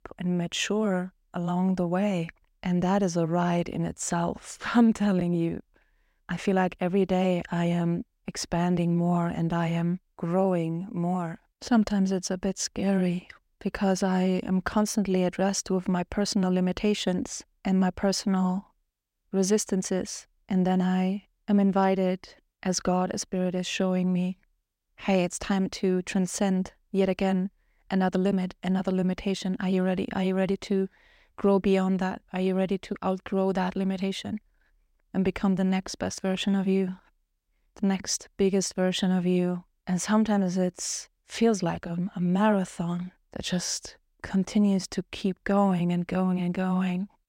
and mature along the way. And that is a ride in itself, I'm telling you. I feel like every day I am expanding more and I am growing more. Sometimes it's a bit scary because i am constantly addressed with my personal limitations and my personal resistances. and then i am invited, as god, a spirit is showing me, hey, it's time to transcend yet again another limit, another limitation. are you ready? are you ready to grow beyond that? are you ready to outgrow that limitation and become the next best version of you, the next biggest version of you? and sometimes it feels like a, a marathon. It just continues to keep going and going and going.